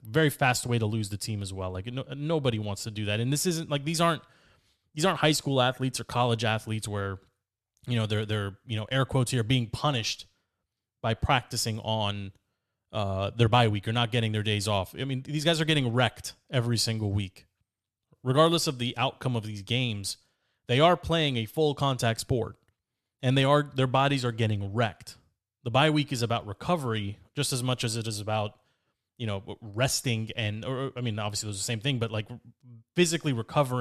very fast way to lose the team as well. Like no, nobody wants to do that. And this isn't like these aren't these aren't high school athletes or college athletes where, you know, they're they're you know air quotes here being punished by practicing on. Uh their bye week or not getting their days off. I mean these guys are getting wrecked every single week, regardless of the outcome of these games. They are playing a full contact sport, and they are their bodies are getting wrecked. The bye week is about recovery just as much as it is about you know resting and or i mean obviously it was the same thing, but like physically